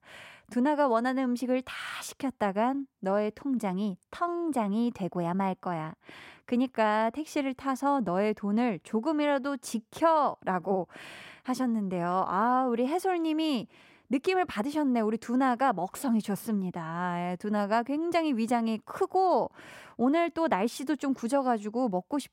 두나가 원하는 음식을 다 시켰다간 너의 통장이 텅장이 되고야 말 거야. 그니까 택시를 타서 너의 돈을 조금이라도 지켜라고 하셨는데요. 아, 우리 해솔님이 느낌을 받으셨네. 우리 두나가 먹성이 좋습니다. 두나가 굉장히 위장이 크고, 오늘 또 날씨도 좀 굳어가지고 먹고